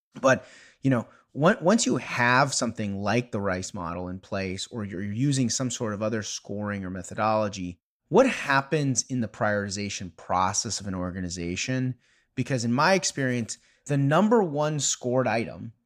but you know, once you have something like the Rice model in place, or you're using some sort of other scoring or methodology, what happens in the prioritization process of an organization? Because, in my experience, the number one scored item,